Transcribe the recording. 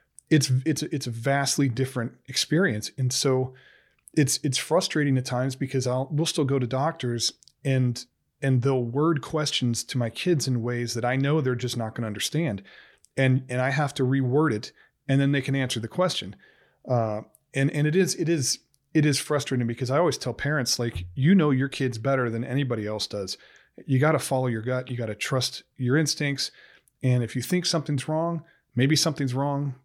it's it's it's a vastly different experience. And so it's it's frustrating at times because I'll we'll still go to doctors and and they'll word questions to my kids in ways that I know they're just not going to understand. And and I have to reword it and then they can answer the question. Uh and and it is it is it is frustrating because i always tell parents like you know your kids better than anybody else does you got to follow your gut you got to trust your instincts and if you think something's wrong maybe something's wrong